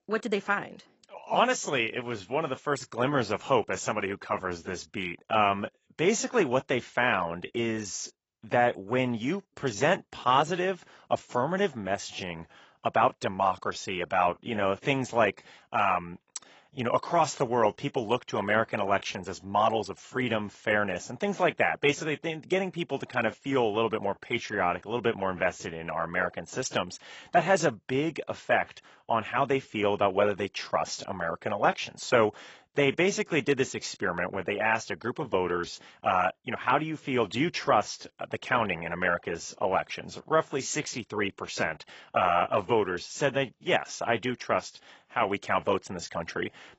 what did they find? honestly it was one of the first glimmers of hope as somebody who covers this beat um, basically what they found is that when you present positive affirmative messaging about democracy about you know things like um, you know across the world people look to american elections as models of freedom fairness and things like that basically getting people to kind of feel a little bit more patriotic a little bit more invested in our american systems that has a big effect on how they feel about whether they trust american elections so they basically did this experiment where they asked a group of voters, uh, you know, how do you feel? Do you trust the counting in America's elections? Roughly 63% uh, of voters said that, yes, I do trust how we count votes in this country.